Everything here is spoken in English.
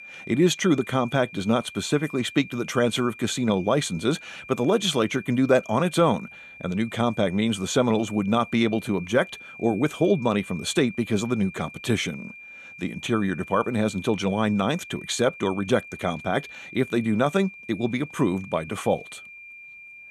It is true the compact does not specifically speak to the transfer of casino licenses, but the legislature can do that on its own, and the new compact means the Seminoles would not be able to object or withhold money from the state because of the new competition. The Interior Department has until July 9th to accept or reject the compact. If they do nothing, it will be approved by default.